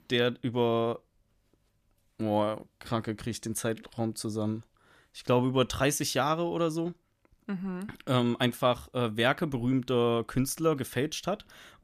der über, boah, kranke, kriege ich den Zeitraum zusammen. Ich glaube, über 30 Jahre oder so, mhm. ähm, einfach äh, Werke berühmter Künstler gefälscht hat.